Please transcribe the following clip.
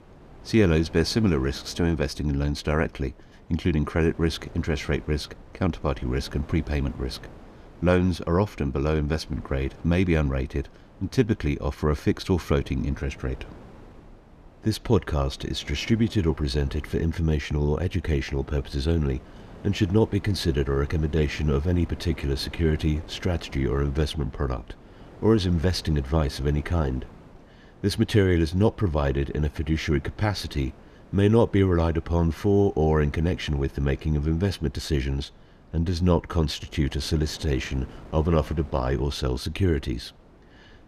CLOs bear similar risks to investing in loans directly, including credit risk, interest rate risk, counterparty risk, and prepayment risk. Loans are often below investment grade, may be unrated, and typically offer a fixed or floating interest rate. This podcast is distributed or presented for informational or educational purposes only and should not be considered a recommendation of any particular security strategy or investment product or as investing advice of any kind this material is not provided in a fiduciary capacity may not be relied upon for or in connection with the making of investment decisions and does not constitute a solicitation of an offer to buy or sell securities